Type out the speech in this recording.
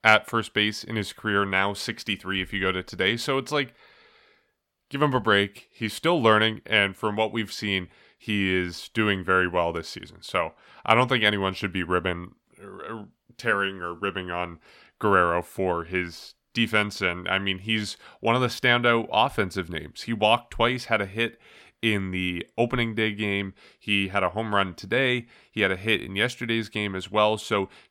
at first base in his career. Now 63 if you go to today. So it's like, give him a break. He's still learning. And from what we've seen, he is doing very well this season. So I don't think anyone should be ribbing, or, or tearing, or ribbing on Guerrero for his. Defense, and I mean, he's one of the standout offensive names. He walked twice, had a hit in the opening day game. He had a home run today. He had a hit in yesterday's game as well. So